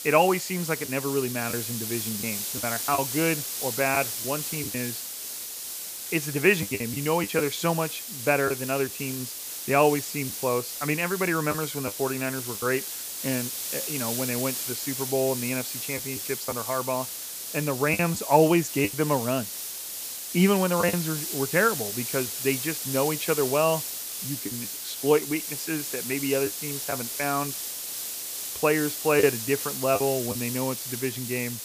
It always seems like it never really matters in division games. No matter how good or bad one team is, it's a division game. You know each other so much better than other teams. They always seem close. I mean, everybody remembers when the 49ers were great and, you know, when they went to the Super Bowl and the NFC championships under Harbaugh and the Rams always gave them a run. Even when the Rams were, were terrible, because they just know each other well. You can exploit weaknesses that maybe other teams haven't found. Players play at a different level when they know it's a division game.